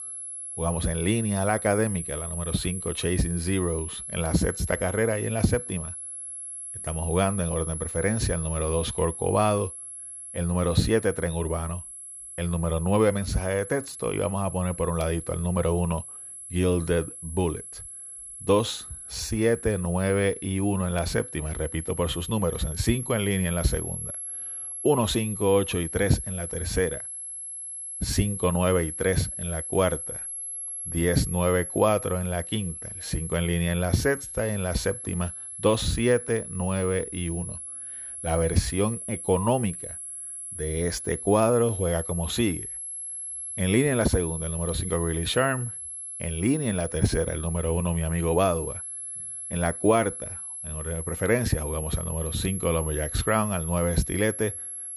Jugamos en línea a la Académica, la número 5, Chasing Zeros, en la sexta carrera y en la séptima. Estamos jugando en orden de preferencia, el número 2, Corcovado, el número 7, Tren Urbano, el número 9, Mensaje de Texto, y vamos a poner por un ladito al número 1, Gilded Bullet. 2, 7, 9 y 1 en la séptima, repito por sus números, en 5 en línea y en la segunda. 1, 5, 8 y 3 en la tercera, 5, 9 y 3 en la cuarta, 10, 9, 4 en la quinta, 5 en línea en la sexta y en la séptima, 2, 7, 9 y 1. La versión económica de este cuadro juega como sigue. En línea en la segunda, el número 5, Really Charm. En línea en la tercera, el número 1, Mi Amigo Badua. En la cuarta en orden de preferencia jugamos al número 5 Jack Crown, al 9 Estilete